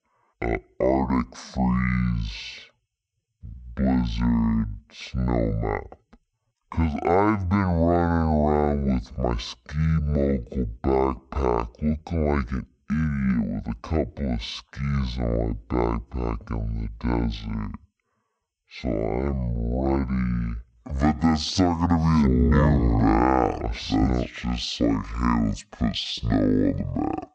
a Arctic freeze, blizzard, snow map. Because I've been running around with my ski mogul backpack looking like an idiot with a couple of skis on my backpack in the desert. So I'm ready. But that's not going to be a new map. A snow- that's just like, hey, let's put snow on the